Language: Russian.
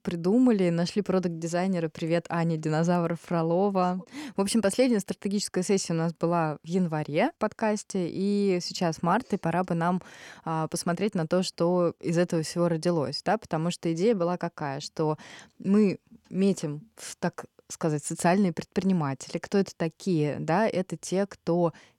придумали, нашли продукт дизайнера «Привет, Аня, динозавр, Фролова». В общем, последняя стратегическая сессия у нас была в январе в подкасте, и сейчас март, и пора бы нам а, посмотреть на то, что из этого всего родилось, да, потому что идея была какая, что мы метим в так сказать, социальные предприниматели. Кто это такие? Да? Это те, кто